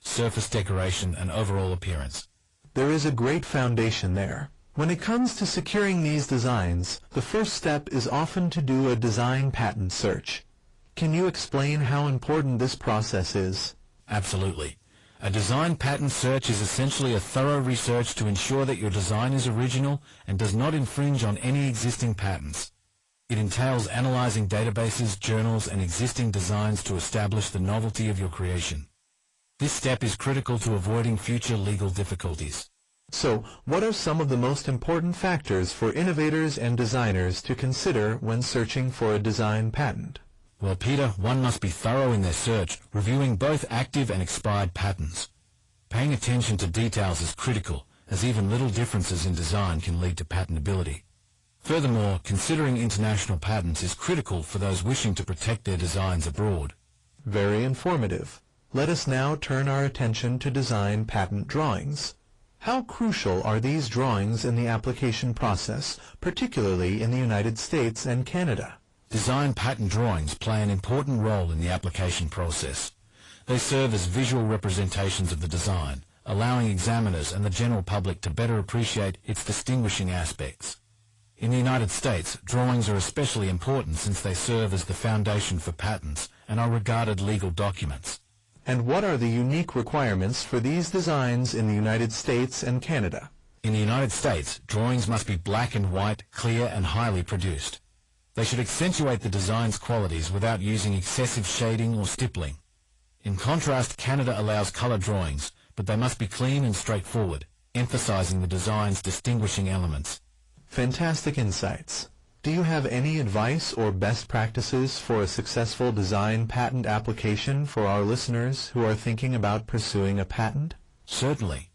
surface decoration, and overall appearance. There is a great foundation there. When it comes to securing these designs, the first step is often to do a design patent search. Can you explain how important this process is? Absolutely. A design patent search is essentially a thorough research to ensure that your design is original and does not infringe on any existing patents. It entails analyzing databases, journals, and existing designs to establish the novelty of your creation. This step is critical to avoiding future legal difficulties. So, what are some of the most important factors for innovators and designers to consider when searching for a design patent? Well, Peter, one must be thorough in their search, reviewing both active and expired patents. Paying attention to details is critical, as even little differences in design can lead to patentability. Furthermore, considering international patents is critical for those wishing to protect their designs abroad. Very informative. Let us now turn our attention to design patent drawings. How crucial are these drawings in the application process, particularly in the United States and Canada? Design patent drawings play an important role in the application process. They serve as visual representations of the design, allowing examiners and the general public to better appreciate its distinguishing aspects. In the United States, drawings are especially important since they serve as the foundation for patents and are regarded legal documents. And what are the unique requirements for these designs in the United States and Canada? In the United States, drawings must be black and white, clear, and highly produced. They should accentuate the design's qualities without using excessive shading or stippling. In contrast, Canada allows color drawings, but they must be clean and straightforward, emphasizing the design's distinguishing elements. Fantastic insights. Do you have any advice or best practices for a successful design patent application for our listeners who are thinking about pursuing a patent? Certainly.